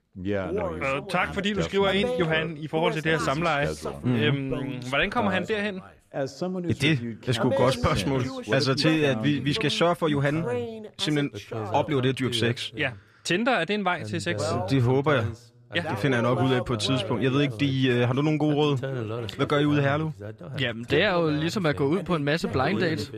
Øh, tak, fordi du skriver ind, Johan, i forhold til det her samleje. Mm-hmm. Øhm, hvordan kommer han derhen? Ja, det er sgu et godt spørgsmål. Altså til, at vi, vi skal sørge for, at Johan simpelthen oplever det at dyrke sex. Ja. Tinder, er det en vej til sex? Det håber jeg. Ja. Det finder jeg nok ud af på et tidspunkt. Jeg ved ikke, de, uh, har du nogen gode råd? Hvad gør I ude i Herlu? Jamen, det er jo ligesom at gå ud på en masse blind dates.